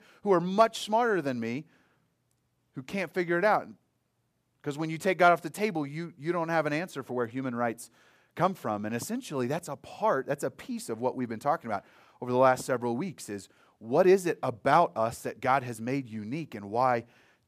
who are much smarter than me who can't figure it out because when you take god off the table you, you don't have an answer for where human rights Come from. And essentially, that's a part, that's a piece of what we've been talking about over the last several weeks is what is it about us that God has made unique and why